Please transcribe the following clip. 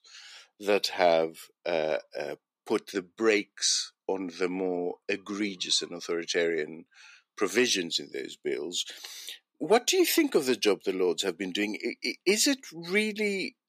that have. A, a Put the brakes on the more egregious and authoritarian provisions in those bills, what do you think of the job the Lords have been doing is it really